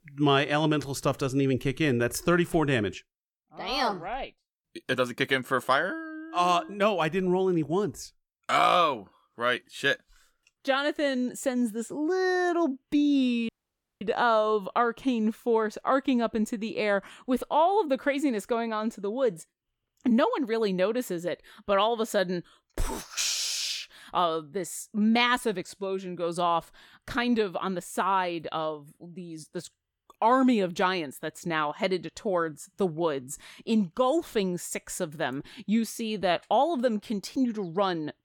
my elemental stuff doesn't even kick in. That's 34 damage. Damn. All right. It doesn't kick in for fire? Uh, no, I didn't roll any once. Oh, right. Shit. Jonathan sends this little bead of arcane force arcing up into the air with all of the craziness going on to the woods. No one really notices it, but all of a sudden, poof, uh, this massive explosion goes off kind of on the side of these this army of giants that's now headed towards the woods, engulfing six of them. You see that all of them continue to run